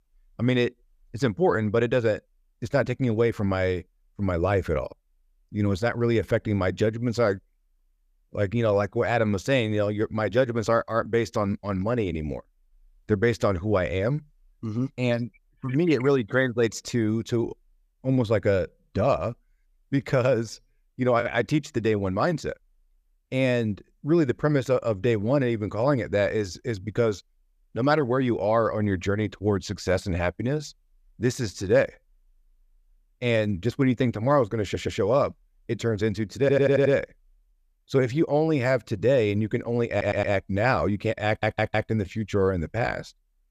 i mean it it's important, but it doesn't it's not taking away from my from my life at all. you know it's not really affecting my judgments like you know like what Adam was saying, you know my judgments are aren't based on on money anymore. They're based on who I am. Mm-hmm. and for me it really translates to to almost like a duh. Because you know I, I teach the day one mindset. and really the premise of, of day one and even calling it that is is because no matter where you are on your journey towards success and happiness, this is today. And just when you think tomorrow is going to show up, it turns into today. So if you only have today and you can only act now, you can't act in the future or in the past,